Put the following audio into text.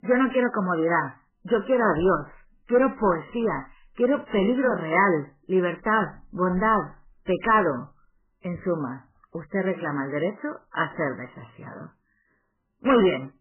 Yo no quiero comodidad, yo quiero a Dios, quiero poesía, quiero peligro real, libertad, bondad, pecado. En suma, usted reclama el derecho a ser desgraciado. Muy bien,